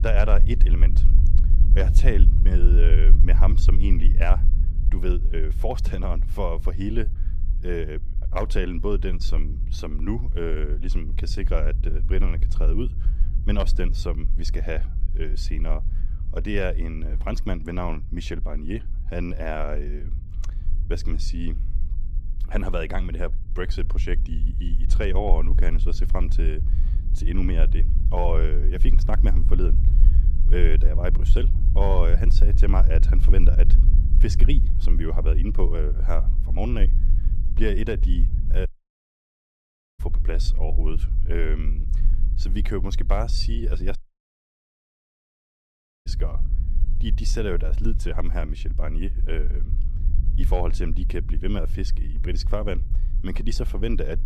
der er der et element. Og jeg har talt med øh, med ham, som egentlig er du ved øh, forstanderen for, for hele Øh, aftalen både den, som, som nu øh, ligesom kan sikre, at øh, britterne kan træde ud, men også den, som vi skal have øh, senere. Og det er en øh, fransk mand ved navn Michel Barnier. Han er, øh, hvad skal man sige, han har været i gang med det her Brexit-projekt i, i, i tre år, og nu kan han jo så se frem til, til endnu mere af det. Og øh, jeg fik en snak med ham forleden, øh, da jeg var i Bruxelles, og øh, han sagde til mig, at han forventer, at fiskeri, som vi jo har været inde på øh, her fra morgenen af, bliver et af de øh, få på plads overhovedet. Øhm, så vi kan jo måske bare sige, altså jeg fiskere, de, de sætter jo deres lid til ham her, Michel Barnier, øh, i forhold til, om de kan blive ved med at fiske i britisk farvand. Men kan de så forvente, at